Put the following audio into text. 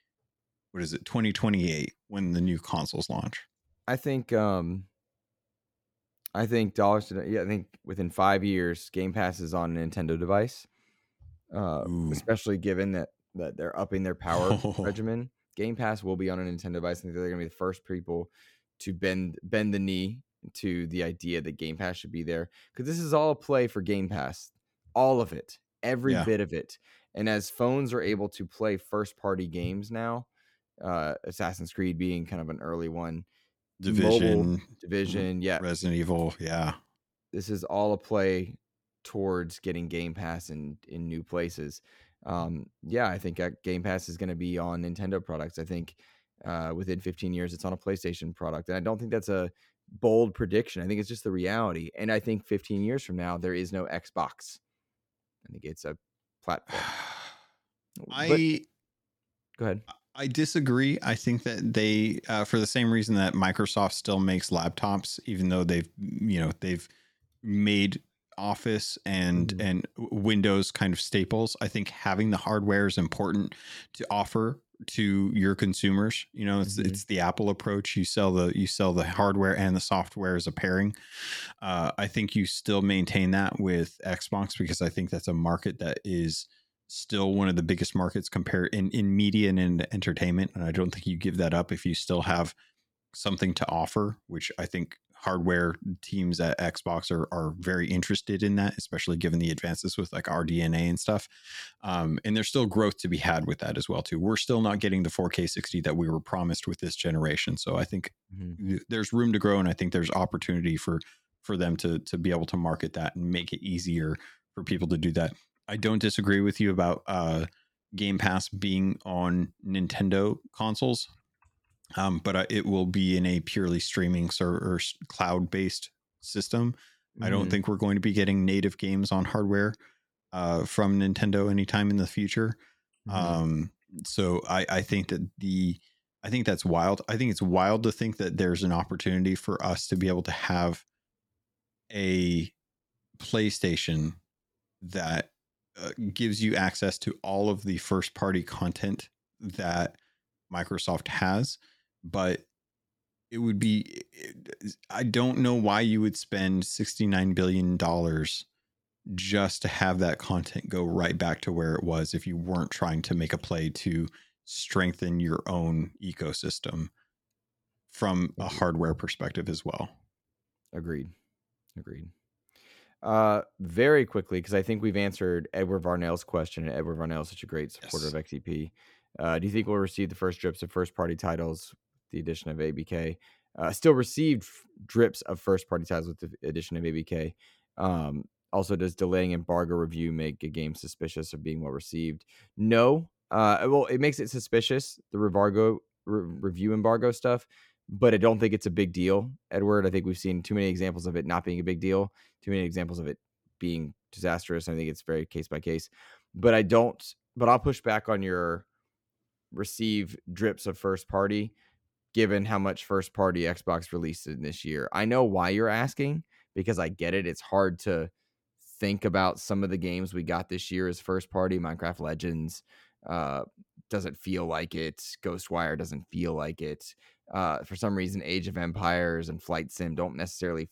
what is it 2028 when the new consoles launch. I think um I think dollars. To, yeah, I think within five years, Game Pass is on a Nintendo device, uh, especially given that that they're upping their power oh. the regimen. Game Pass will be on a Nintendo device. I think they're gonna be the first people to bend bend the knee to the idea that Game Pass should be there. Cause this is all a play for Game Pass. All of it. Every yeah. bit of it. And as phones are able to play first party games now, uh Assassin's Creed being kind of an early one. Division mobile, Division, yeah. Resident Evil. Yeah. This is all a play towards getting Game Pass in in new places. Um, yeah, I think Game Pass is going to be on Nintendo products. I think, uh, within 15 years, it's on a PlayStation product, and I don't think that's a bold prediction. I think it's just the reality. And I think 15 years from now, there is no Xbox, I think it's a platform. I but, go ahead, I disagree. I think that they, uh, for the same reason that Microsoft still makes laptops, even though they've you know, they've made. Office and mm-hmm. and Windows kind of staples. I think having the hardware is important to offer to your consumers. You know, it's, exactly. it's the Apple approach. You sell the you sell the hardware and the software as a pairing. Uh, I think you still maintain that with Xbox because I think that's a market that is still one of the biggest markets compared in in media and in entertainment. And I don't think you give that up if you still have something to offer, which I think. Hardware teams at Xbox are are very interested in that, especially given the advances with like our DNA and stuff. Um, and there's still growth to be had with that as well. Too, we're still not getting the 4K sixty that we were promised with this generation. So I think mm-hmm. there's room to grow, and I think there's opportunity for for them to to be able to market that and make it easier for people to do that. I don't disagree with you about uh Game Pass being on Nintendo consoles. Um, but it will be in a purely streaming server or cloud-based system. Mm-hmm. I don't think we're going to be getting native games on hardware uh, from Nintendo anytime in the future. Mm-hmm. Um, so I, I think that the I think that's wild. I think it's wild to think that there's an opportunity for us to be able to have a PlayStation that uh, gives you access to all of the first-party content that Microsoft has. But it would be, it, I don't know why you would spend $69 billion just to have that content go right back to where it was if you weren't trying to make a play to strengthen your own ecosystem from a hardware perspective as well. Agreed. Agreed. Uh, very quickly, because I think we've answered Edward Varnell's question, and Edward Varnell is such a great supporter yes. of XDP. Uh, do you think we'll receive the first drips of first party titles? The addition of ABK uh, still received drips of first party ties with the addition of ABK. Um, also, does delaying embargo review make a game suspicious of being well received? No. Uh, well, it makes it suspicious, the Revargo Re- review embargo stuff, but I don't think it's a big deal, Edward. I think we've seen too many examples of it not being a big deal, too many examples of it being disastrous. I think it's very case by case, but I don't, but I'll push back on your receive drips of first party. Given how much first party Xbox released in this year, I know why you're asking because I get it. It's hard to think about some of the games we got this year as first party. Minecraft Legends uh, doesn't feel like it, Ghostwire doesn't feel like it. Uh, for some reason, Age of Empires and Flight Sim don't necessarily